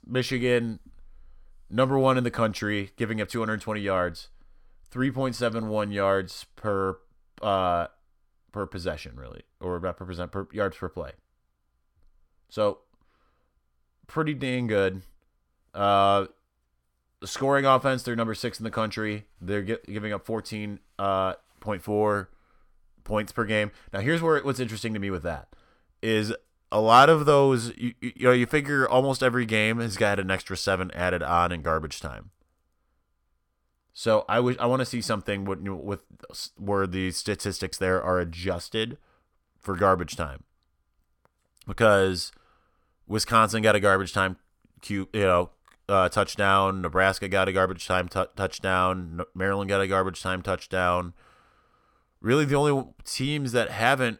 Michigan, number one in the country, giving up 220 yards, 3.71 yards per, uh, per possession, really, or about per, per, per yards per play. So pretty dang good. Uh, scoring offense they're number six in the country they're gi- giving up 14 uh 4 points per game now here's where it, what's interesting to me with that is a lot of those you, you know you figure almost every game has got an extra seven added on in garbage time so i wish i want to see something with, with where the statistics there are adjusted for garbage time because wisconsin got a garbage time cue you know uh, touchdown Nebraska got a garbage time t- touchdown N- Maryland got a garbage time touchdown really the only teams that haven't